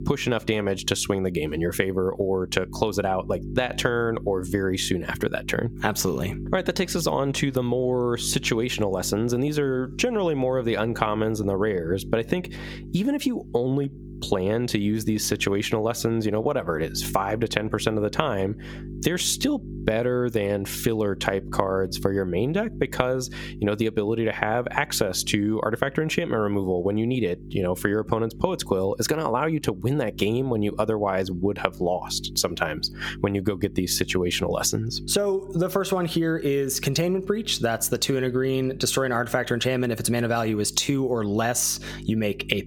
push enough damage to swing the game in your favor or to close it out like that turn or very soon after that turn. Absolutely. All right. That takes us on to the more situational lessons. And these are generally more of the uncommons and the rares. But I think even if you only plan to use these situational lessons, you know, whatever it is, five to 10% of the time, they're still. Better than filler type cards for your main deck because you know the ability to have access to artifact or enchantment removal when you need it, you know, for your opponent's poet's quill is going to allow you to win that game when you otherwise would have lost sometimes when you go get these situational lessons. So the first one here is Containment Breach. That's the two in a green destroying artifact or enchantment. If its mana value is two or less, you make a